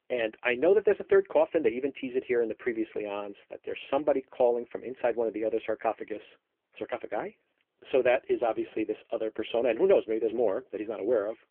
And I know that there's a third coffin. They even tease it here in the previous Leons that there's somebody calling from inside one of the other sarcophagus sarcophagi? So that is obviously this other persona. And who knows, maybe there's more that he's not aware of.